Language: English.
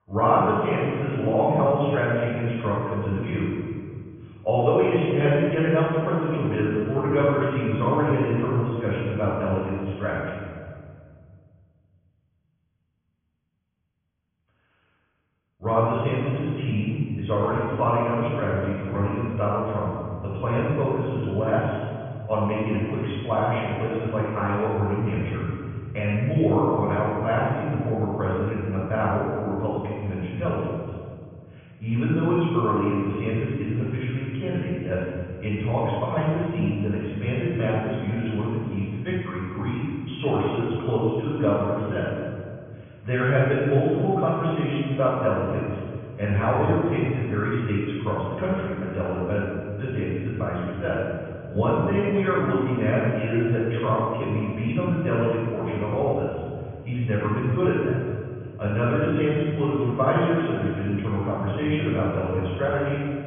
"Ron DeSantis's Long-Haul Strategy Against Trump Comes Into View." Although he is, hasn't yet announced a presidential bid, the Florida governor's team has already had internal discussions about delegate strategy. Ron DeSantis' team is already plotting out a strategy to run against Donald Trump. The plan focuses less on making a quick splash in places like Iowa or New Hampshire and more on outlasting the former president in a battle for Republican convention delegates. Even though it's early and DeSantis isn't officially a candidate yet, in talks behind the scenes, an expanded map is viewed as one of the keys to victory, three sources close to the governor said. There have been multiple conversations about delegates and how they are picked in various states across the country, a DeSantis advisor said. One thing we are looking at is that Trump can be beat on the delegate portion of all this. He's never been good at that. Another DeSantis political advisor said there's been internal conversation about delegate strategy.